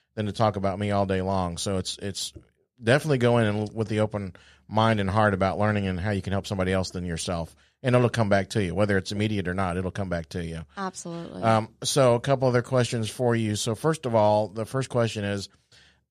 than to talk about me all day long. So it's, it's definitely go in and l- with the open mind and heart about learning and how you can help somebody else than yourself. And it'll come back to you, whether it's immediate or not, it'll come back to you. Absolutely. Um, so a couple other questions for you. So first of all, the first question is,